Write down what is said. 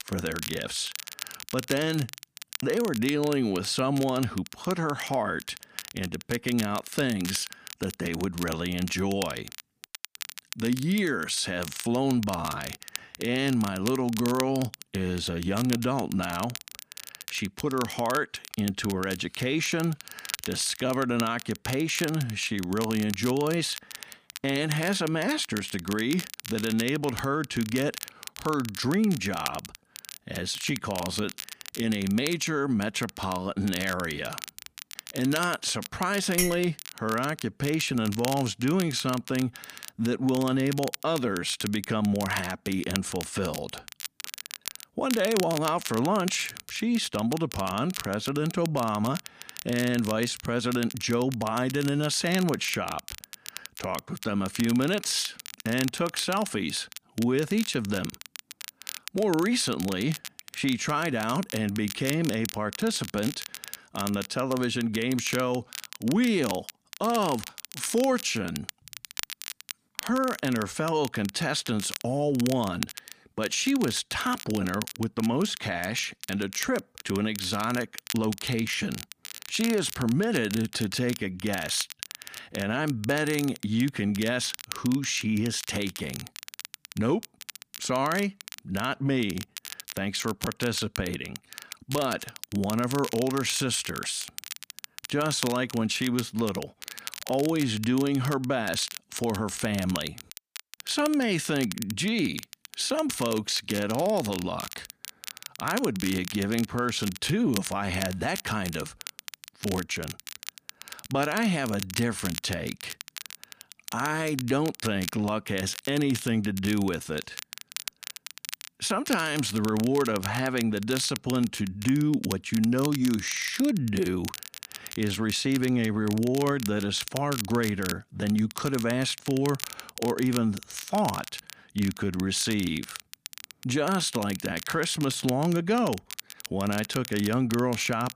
for their gifts. But then they were dealing with someone who put her heart into picking out things that they would really enjoy. The years have flown by, and my little girl is a young adult now. She put her heart into her education, discovered an occupation she really enjoys, and has a master's degree that enabled her to get her dream job as she calls it in a major metropolitan area. And not surprisingly, her occupation involves doing something that will enable others to become more happy and fulfilled. One day while out for lunch, she stumbled upon President Obama and Vice President Joe Biden in a sandwich shop. Talked with them a few minutes and took selfies with each of them. More recently, she tried out and became a participant on the television game show Wheel of Fortune. Her and her fellow contestants all won, but she was top winner with the most cash and a trip to an exotic location. She is permitted to take a guest. And I'm betting you can guess who she is taking. Nope. Sorry, not me. Thanks for participating. But one of her older sisters. Just like when she was little. Always doing her best for her family. Some may think, gee, some folks get all the luck. I would be a giving person, too, if I had that kind of fortune. But I have a different take. I don't think luck has anything to do with it. Sometimes the reward of having the discipline to do what you know you should do is receiving a reward that is far greater than you could have asked for or even thought you could receive. Just like that Christmas long ago. When I took a young girl